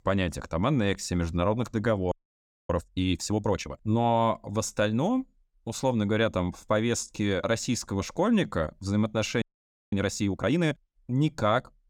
понятиях там аннексии, международных договоров и всего прочего. Но в остальном, условно говоря, там в повестке российского школьника взаимоотношения России и Украины никак